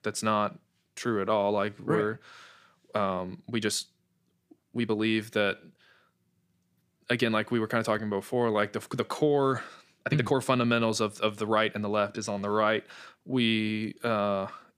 that's not true at all. Like we're right. Um, we just we believe that again, like we were kind of talking before, like the the core, I think mm-hmm. the core fundamentals of of the right and the left is on the right. We